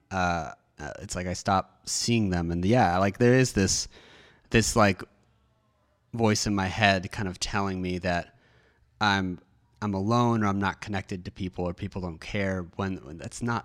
uh it's like i stop seeing them and yeah like there is this this like voice in my head kind of telling me that i'm i'm alone or i'm not connected to people or people don't care when, when that's not